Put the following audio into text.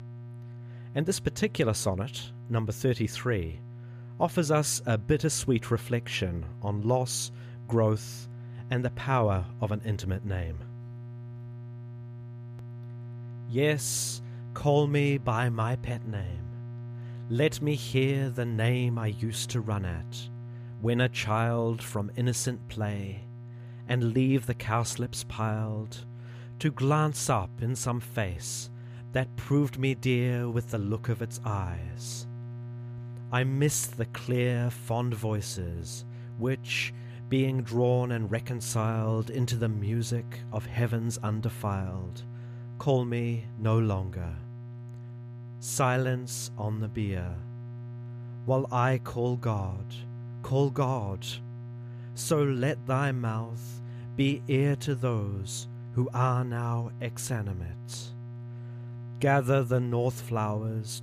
And this particular sonnet, number 33, offers us a bittersweet reflection on loss, growth, and the power of an intimate name. Yes, call me by my pet name. Let me hear the name I used to run at when a child from innocent play and leave the cowslips piled to glance up in some face. That proved me dear with the look of its eyes. I miss the clear, fond voices, which, being drawn and reconciled Into the music of heavens undefiled, Call me no longer. Silence on the bier! While I call God, call God! So let thy mouth be ear to those who are now exanimate. Gather the north flowers